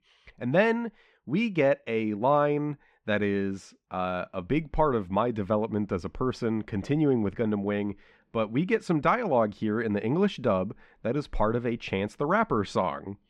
And then we get a line that is uh, a big part of my development as a person continuing with Gundam Wing. But we get some dialogue here in the English dub that is part of a Chance the Rapper song.